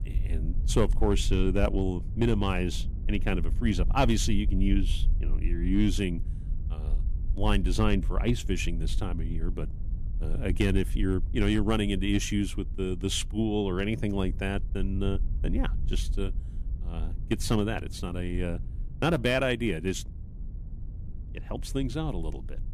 and so of course uh, that will minimize any kind of a freeze up. Obviously, you can use you know you're using uh, line designed for ice fishing this time of year, but uh, again, if you're you know you're running into issues with the the spool or anything like that, then uh, then yeah, just uh, uh, get some of that. It's not a uh, not a bad idea. Just it helps things out a little bit.